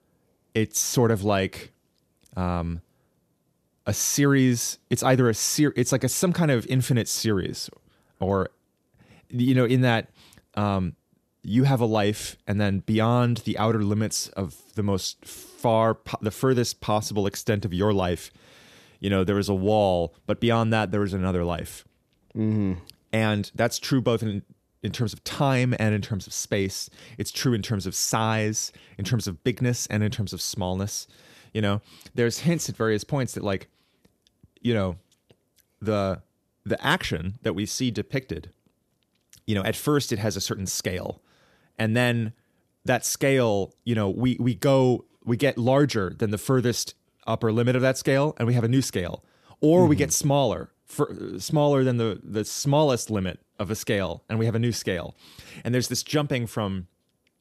it's sort of like um a series it's either a series it's like a some kind of infinite series or you know in that um you have a life and then beyond the outer limits of the most far po- the furthest possible extent of your life you know there is a wall but beyond that there is another life mm-hmm and that's true both in, in terms of time and in terms of space. It's true in terms of size, in terms of bigness and in terms of smallness. You know There's hints at various points that like, you know the the action that we see depicted, you know, at first, it has a certain scale, and then that scale, you know, we, we go we get larger than the furthest upper limit of that scale, and we have a new scale, or mm-hmm. we get smaller. For smaller than the the smallest limit of a scale and we have a new scale and there's this jumping from